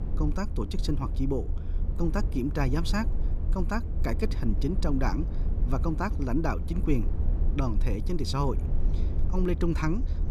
công tác tổ chức sinh hoạt chi bộ, công tác kiểm tra giám sát, công tác cải cách hành chính trong đảng và công tác lãnh đạo chính quyền, đoàn thể chính trị xã hội. Ông Lê Trung Thắng,